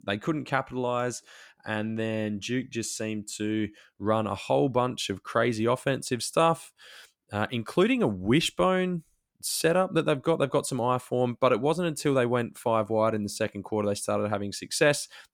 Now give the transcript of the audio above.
they couldn't capitalize and then Duke just seemed to run a whole bunch of crazy offensive stuff uh, including a wishbone. Setup that they've got. They've got some eye form, but it wasn't until they went five wide in the second quarter they started having success.